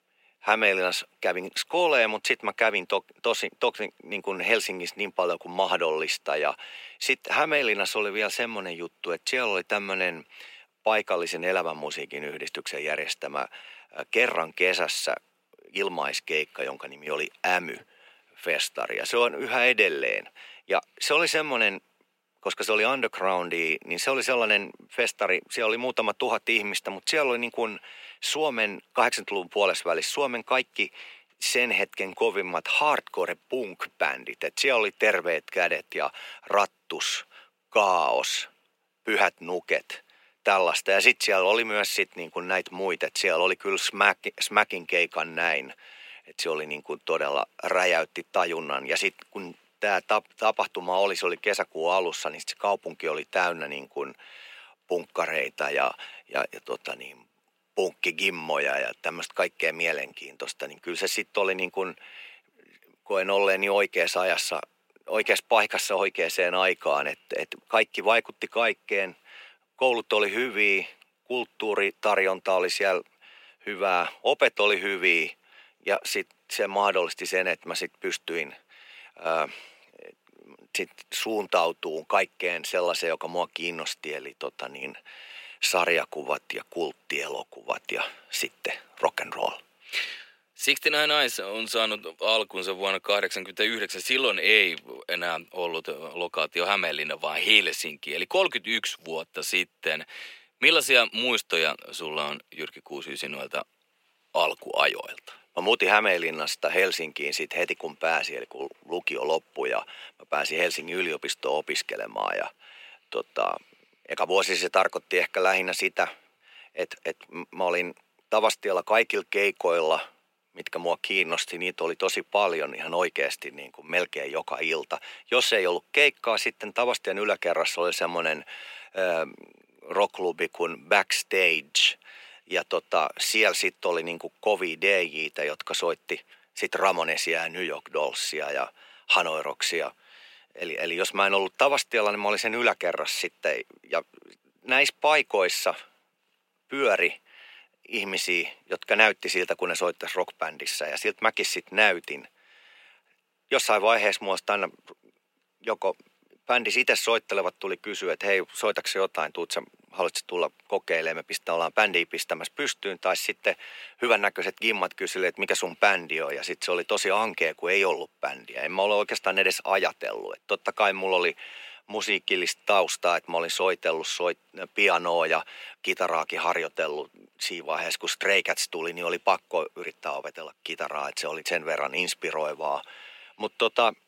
kävin skoleen, mutta sitten mä kävin tok, tosi, tok, niin Helsingissä niin paljon kuin mahdollista. Ja sitten Hämeenlinnassa oli vielä semmoinen juttu, että siellä oli tämmöinen paikallisen musiikin yhdistyksen järjestämä kerran kesässä ilmaiskeikka, jonka nimi oli Ämy Festari. Ja se on yhä edelleen. Ja se oli semmoinen, koska se oli undergroundi, niin se oli sellainen festari, siellä oli muutama tuhat ihmistä, mutta siellä oli niin kuin Suomen 80-luvun välissä Suomen kaikki sen hetken kovimmat hardcore punk bändit Että siellä oli terveet kädet ja rattus, kaos, pyhät nuket – Tällaista. Ja sitten siellä oli myös niinku näitä muita, siellä oli kyllä smack, smackin keikan näin, että se oli niinku todella räjäytti tajunnan. Ja sitten kun tämä tap, tapahtuma oli, se oli kesäkuun alussa, niin sit se kaupunki oli täynnä niinku punkkareita ja, ja, ja tota niin, punkkigimmoja ja tämmöistä kaikkea mielenkiintoista, niin kyllä se sitten oli niinku, koen olleeni oikeassa ajassa, oikeassa paikassa oikeaan aikaan, että et kaikki vaikutti kaikkeen, koulut oli hyviä, kulttuuritarjonta oli siellä hyvää, opet oli hyviä ja sit se mahdollisti sen, että mä sit pystyin suuntautumaan kaikkeen sellaiseen, joka mua kiinnosti, eli tota niin, sarjakuvat ja kulttielokuvat ja sitten roll näin Eyes on saanut alkunsa vuonna 1989. Silloin ei enää ollut lokaatio Hämeenlinna, vaan Helsinki. Eli 31 vuotta sitten. Millaisia muistoja sulla on, Jyrki Kuusi, sinulta alkuajoilta? Mä muutin Hämeenlinnasta Helsinkiin sit heti, kun pääsi, eli kun lukio loppui. Ja mä pääsin Helsingin yliopistoon opiskelemaan. Ja, tota, eka vuosi se tarkoitti ehkä lähinnä sitä, että et mä olin tavastialla kaikilla keikoilla – mitkä mua kiinnosti, niitä oli tosi paljon ihan oikeasti niin kuin melkein joka ilta. Jos ei ollut keikkaa, sitten tavastien yläkerrassa oli semmoinen äh, rocklubi kuin Backstage. Ja tota, siellä sitten oli niin kuin kovia DJ-tä, jotka soitti sitten Ramonesia ja New York Dollsia ja Hanoiroksia. Eli, eli jos mä en ollut tavastiella, niin mä olin sen yläkerrassa sitten. Ja näissä paikoissa pyöri ihmisiä, jotka näytti siltä, kun ne soittaisi rockbändissä. Ja siltä mäkin sitten näytin. Jossain vaiheessa muusta joko bändis itse soittelevat tuli kysyä, että hei, soitakse jotain, tuut haluatko tulla kokeilemaan, me pistään, ollaan bändiä pistämässä pystyyn. Tai sitten hyvännäköiset gimmat kysyivät, että mikä sun bändi on. Ja sitten se oli tosi ankea, kun ei ollut bändiä. En mä ole oikeastaan edes ajatellut. Et totta kai mulla oli musiikillista taustaa, että mä olin soitellut soit, pianoa ja kitaraakin harjoitellut siinä vaiheessa, kun Stray Cats tuli, niin oli pakko yrittää opetella kitaraa, että se oli sen verran inspiroivaa. Mutta tota,